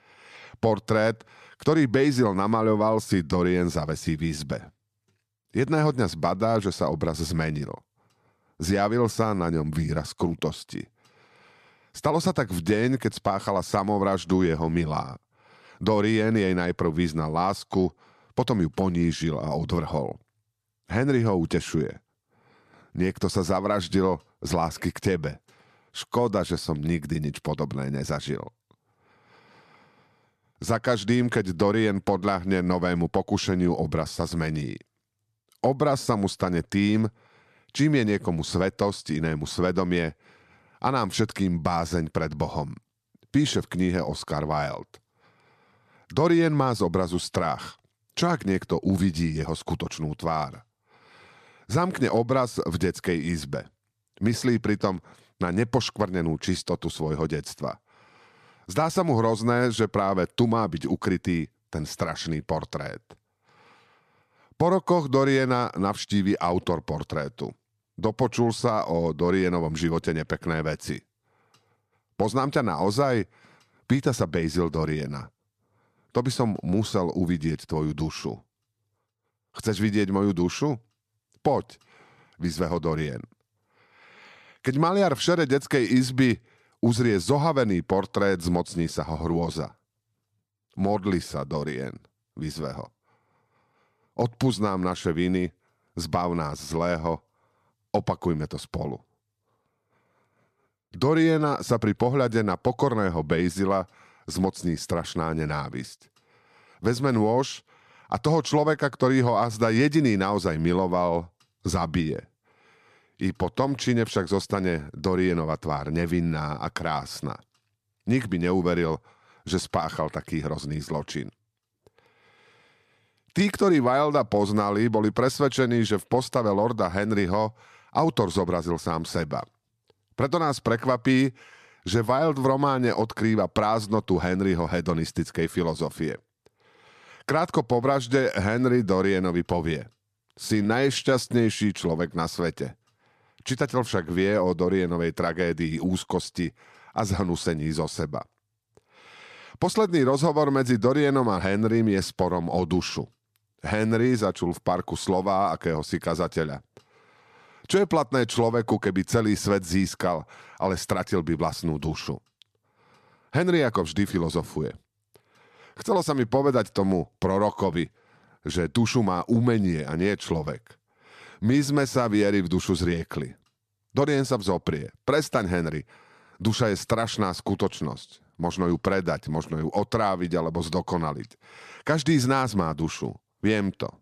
Portrét, ktorý Basil namaľoval si Dorien zavesí v izbe. Jedného dňa zbadá, že sa obraz zmenil. Zjavil sa na ňom výraz krutosti. Stalo sa tak v deň, keď spáchala samovraždu jeho milá. Dorien jej najprv vyznal lásku, potom ju ponížil a odvrhol. Henry ho utešuje. Niekto sa zavraždil z lásky k tebe. Škoda, že som nikdy nič podobné nezažil. Za každým, keď Dorien podľahne novému pokušeniu, obraz sa zmení. Obraz sa mu stane tým, čím je niekomu svetosť, inému svedomie a nám všetkým bázeň pred Bohom. Píše v knihe Oscar Wilde. Dorien má z obrazu strach. Čo niekto uvidí jeho skutočnú tvár? zamkne obraz v detskej izbe. Myslí pritom na nepoškvrnenú čistotu svojho detstva. Zdá sa mu hrozné, že práve tu má byť ukrytý ten strašný portrét. Po rokoch Doriena navštívi autor portrétu. Dopočul sa o Dorienovom živote nepekné veci. Poznám ťa naozaj? Pýta sa Basil Doriena. To by som musel uvidieť tvoju dušu. Chceš vidieť moju dušu? Poď, vyzve ho Dorien. Keď maliar v šere detskej izby uzrie zohavený portrét, zmocní sa ho hrôza. Modli sa, Dorien, vyzve ho. Odpuznám naše viny, zbav nás zlého, opakujme to spolu. Doriena sa pri pohľade na pokorného Bejzila zmocní strašná nenávisť. Vezme nôž, a toho človeka, ktorý ho azda jediný naozaj miloval, zabije. I po tom čine však zostane Dorienova tvár nevinná a krásna. Nik by neuveril, že spáchal taký hrozný zločin. Tí, ktorí Wilda poznali, boli presvedčení, že v postave Lorda Henryho autor zobrazil sám seba. Preto nás prekvapí, že Wild v románe odkrýva prázdnotu Henryho hedonistickej filozofie. Krátko po vražde Henry Dorienovi povie Si najšťastnejší človek na svete. Čitateľ však vie o Dorienovej tragédii úzkosti a zhnusení zo seba. Posledný rozhovor medzi Dorienom a Henrym je sporom o dušu. Henry začul v parku slova akého si kazateľa. Čo je platné človeku, keby celý svet získal, ale stratil by vlastnú dušu? Henry ako vždy filozofuje. Chcelo sa mi povedať tomu prorokovi, že dušu má umenie a nie človek. My sme sa viery v dušu zriekli. Dorien sa vzoprie. Prestaň, Henry. Duša je strašná skutočnosť. Možno ju predať, možno ju otráviť alebo zdokonaliť. Každý z nás má dušu. Viem to.